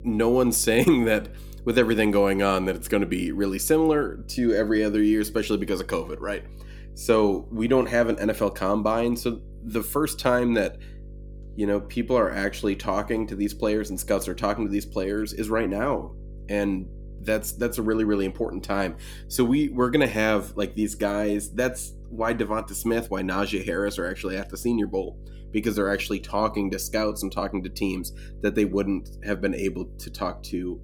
No one's saying that with everything going on that it's going to be really similar to every other year, especially because of COVID, right? So we don't have an NFL Combine. So the first time that you know people are actually talking to these players and scouts are talking to these players is right now, and. That's that's a really really important time. So we we're gonna have like these guys. That's why Devonta Smith, why Najee Harris are actually at the Senior Bowl because they're actually talking to scouts and talking to teams that they wouldn't have been able to talk to uh,